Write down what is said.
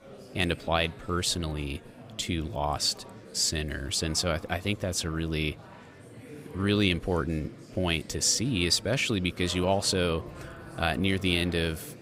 and applied personally to lost sinners. And so I, th- I think that's a really, really important point to see, especially because you also, uh, near the end of,